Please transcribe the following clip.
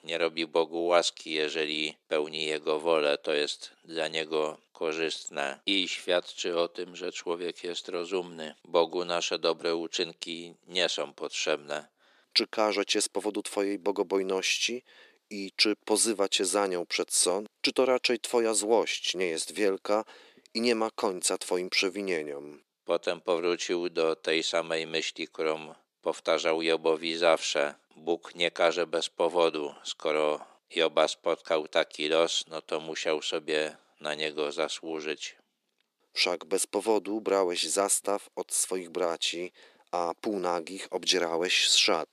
nie robi Bogu łaski, jeżeli pełni jego wolę, to jest dla niego korzystne i świadczy o tym, że człowiek jest rozumny. Bogu nasze dobre uczynki nie są potrzebne. Czy każe cię z powodu Twojej bogobojności, i czy pozywa cię za nią przed sąd, czy to raczej Twoja złość nie jest wielka i nie ma końca Twoim przewinieniom? Potem powrócił do tej samej myśli, Krom. Powtarzał Jobowi zawsze, Bóg nie każe bez powodu, skoro Joba spotkał taki los, no to musiał sobie na niego zasłużyć. Wszak bez powodu brałeś zastaw od swoich braci, a półnagich obdzierałeś z